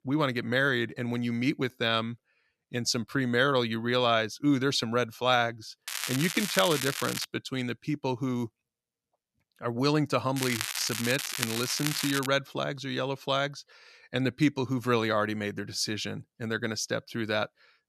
we want to get married." And when you meet with them in some premarital, you realize, "Ooh, there's some red flags." And you can tell a difference between the people who are willing to humbly submit and listen to your red flags or yellow flags, and the people who've really already made their decision and they're going to step through that